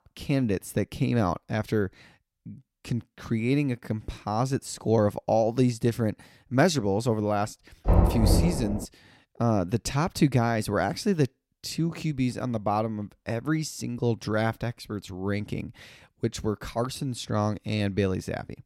candidates that came out after creating a composite score of all these different measurables over the last few seasons uh, the top two guys were actually the Two QBs on the bottom of every single draft expert's ranking, which were Carson Strong and Bailey Zappi.